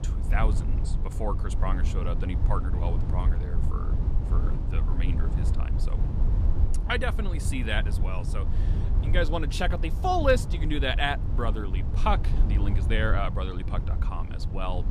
2000s before Chris Pronger showed up. Then he partnered well with Pronger there for for the remainder of his time. So I definitely see that as well. So if you guys want to check out the full list? You can do that at Brotherly Puck. The link is there, brotherlypuck.com as well.